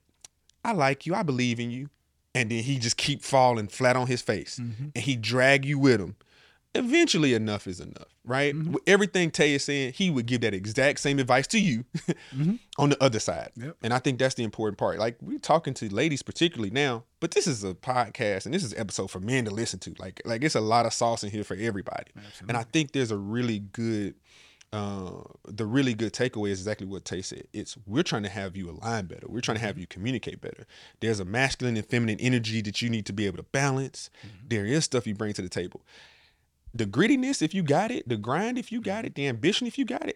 I like you I believe in you and then he just keep falling flat on his face mm-hmm. and he drag you with him eventually enough is enough right mm-hmm. With everything tay is saying he would give that exact same advice to you mm-hmm. on the other side yep. and i think that's the important part like we're talking to ladies particularly now but this is a podcast and this is an episode for men to listen to like like it's a lot of sauce in here for everybody Absolutely. and i think there's a really good uh, the really good takeaway is exactly what tay said it's we're trying to have you align better we're trying to have you communicate better there's a masculine and feminine energy that you need to be able to balance mm-hmm. there is stuff you bring to the table the grittiness if you got it the grind if you got it the ambition if you got it